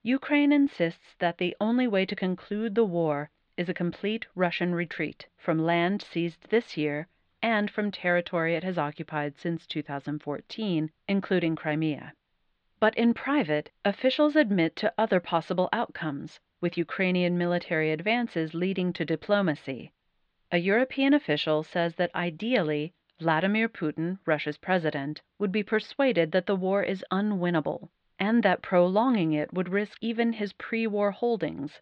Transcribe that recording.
Ukraine insists that the only way to conclude the war is a complete Russian retreat from land seized this year and from territory it has occupied since 2014, including Crimea. But in private, officials admit to other possible outcomes, with Ukrainian military advances leading to diplomacy. A European official says that ideally, Vladimir Putin, Russia's president, would be persuaded that the war is unwinnable, and that prolonging it would risk even his pre war holdings,